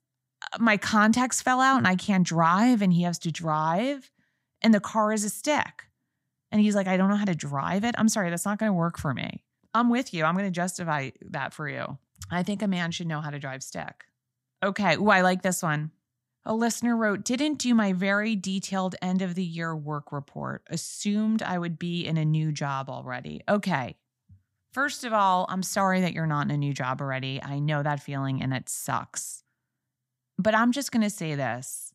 my contacts fell out and I can't drive, and he has to drive, and the car is a stick? And he's like, I don't know how to drive it. I'm sorry, that's not going to work for me. I'm with you. I'm going to justify that for you. I think a man should know how to drive stick. Okay. Oh, I like this one. A listener wrote, didn't do my very detailed end of the year work report. Assumed I would be in a new job already. Okay. First of all, I'm sorry that you're not in a new job already. I know that feeling and it sucks. But I'm just going to say this